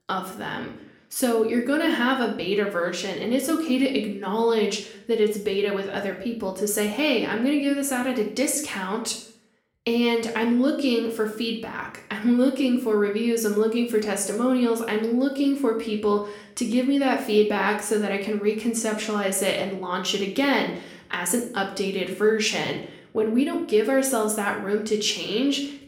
of them. So you're going to have a beta version, and it's okay to acknowledge that it's beta with other people to say, hey, I'm going to give this out at a discount. And I'm looking for feedback. I'm looking for reviews. I'm looking for testimonials. I'm looking for people to give me that feedback so that I can reconceptualize it and launch it again as an updated version. When we don't give ourselves that room to change,